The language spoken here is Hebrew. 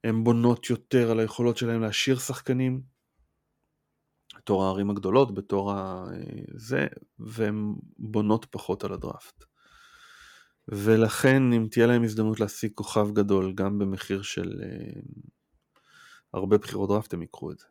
הן בונות יותר על היכולות שלהם להשאיר שחקנים, בתור הערים הגדולות, בתור הזה, והן בונות פחות על הדראפט. ולכן אם תהיה להם הזדמנות להשיג כוכב גדול גם במחיר של אה, הרבה בחירות רפט הם יקחו את זה